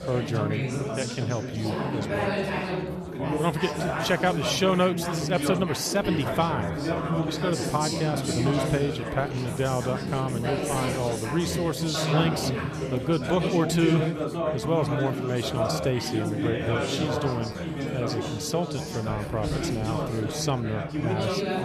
her journey that can help you as well. Oh, don't forget to check out the show notes. This is episode number 75. Just go to the podcast or the news page at pattenmcdowell.com and you'll find all the resources, links, a good book or two, as well as more information on Stacy and the great work she's doing. As a consultant for nonprofits now through Sumner Madison.